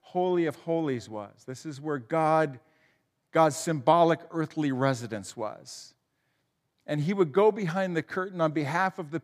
holy of holies was this is where god god's symbolic earthly residence was and he would go behind the curtain on behalf of the